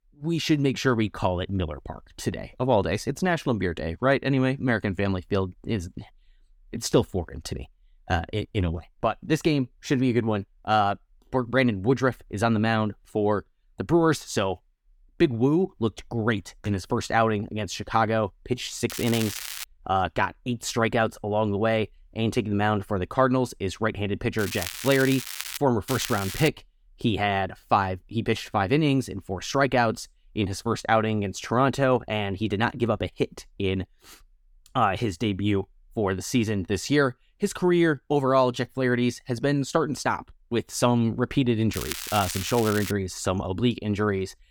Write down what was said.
we should make sure we call it Miller Park today of all days. It's National Beer Day, right? Anyway, American Family Field is, it's still foreign to me uh, in, in a way. But this game should be a good one. Uh, Brandon Woodruff is on the mound for the Brewers. So Big Woo looked great in his first outing against Chicago, pitched six innings, uh, got eight strikeouts along the way. And taking the mound for the Cardinals is right handed pitcher Jack Flaherty, former first round pick. He had five, he pitched five innings and four strikeouts in his first outing against Toronto, and he did not give up a hit in uh, his debut for the season this year. His career overall, Jack Flaherty's has been start and stop with some repeated injuries, uh, some shoulder injuries, some oblique injuries,